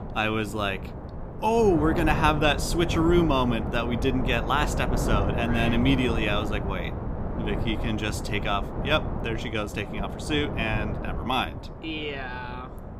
I was like, "Oh, we're gonna have that switcheroo moment that we didn't get last episode." And right? then immediately, I was like, "Wait, Vicky can just take off." Yep, there she goes taking off her suit, and never mind. Yeah,